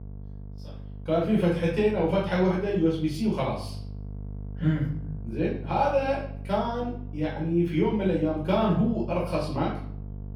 كان في فتحتين او فتحه واحده يو اس بي سي وخلاص زين هذا كان يعني في يوم من الايام كان هو ارخص ماك